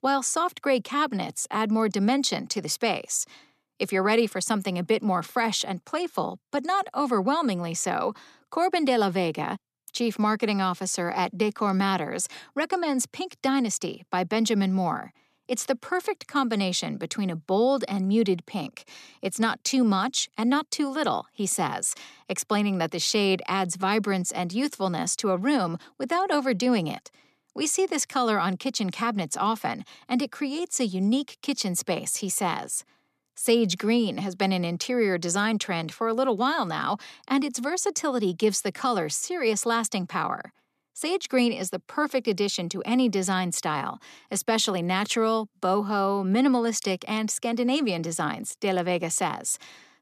while soft gray cabinets add more dimension to the space. If you're ready for something a bit more fresh and playful, but not overwhelmingly so, Corbin de la Vega, Chief Marketing Officer at Decor Matters, recommends Pink Dynasty by Benjamin Moore. It's the perfect combination between a bold and muted pink. It's not too much and not too little, he says, explaining that the shade adds vibrance and youthfulness to a room without overdoing it. We see this color on kitchen cabinets often, and it creates a unique kitchen space, he says. Sage green has been an interior design trend for a little while now, and its versatility gives the color serious lasting power. Sage green is the perfect addition to any design style, especially natural, boho, minimalistic, and Scandinavian designs, De La Vega says.